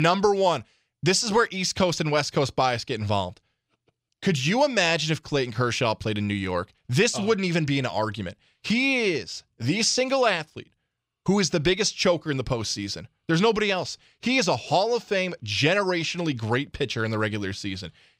Number one. This is where East Coast and West Coast bias get involved. Could you imagine if Clayton Kershaw played in New York? This wouldn't even be an argument. He is the single athlete. Who is the biggest choker in the postseason? There's nobody else. He is a Hall of Fame, generationally great pitcher in the regular season.